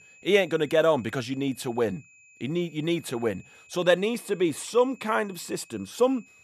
he ain't going to get on because you need to win you need, you need to win so there needs to be some kind of system some,